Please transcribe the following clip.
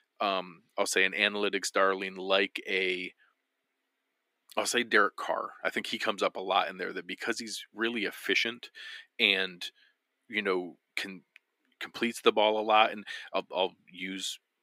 um i'll say an analytics darling like a i'll say derek carr i think he comes up a lot in there that because he's really efficient and you know, can completes the ball a lot. And I'll, I'll use